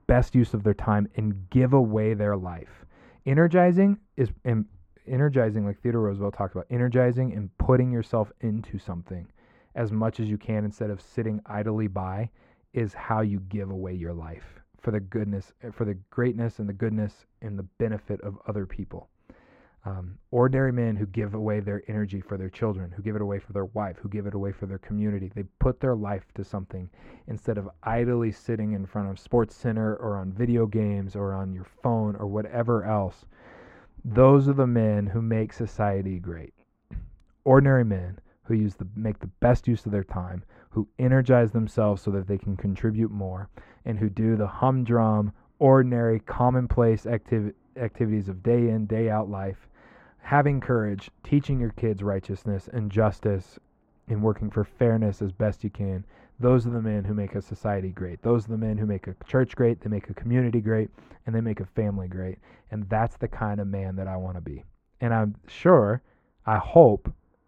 best use of their time and give away their life energizing is and energizing like theodore roosevelt talked about energizing and putting yourself into something as much as you can instead of sitting idly by is how you give away your life for the goodness for the greatness and the goodness and the benefit of other people um, ordinary men who give away their energy for their children, who give it away for their wife, who give it away for their community—they put their life to something instead of idly sitting in front of Sports Center or on video games or on your phone or whatever else. Those are the men who make society great. Ordinary men who use the make the best use of their time, who energize themselves so that they can contribute more, and who do the humdrum, ordinary, commonplace activity. Activities of day in, day out life, having courage, teaching your kids righteousness and justice, and working for fairness as best you can. Those are the men who make a society great. Those are the men who make a church great. They make a community great and they make a family great. And that's the kind of man that I want to be. And I'm sure, I hope